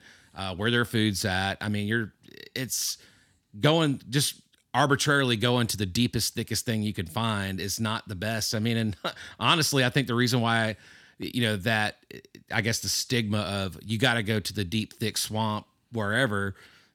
uh, where their food's at. I mean, you're it's going just arbitrarily go into the deepest, thickest thing you can find is not the best. I mean, and honestly, I think the reason why, you know, that, I guess the stigma of you got to go to the deep, thick swamp, wherever,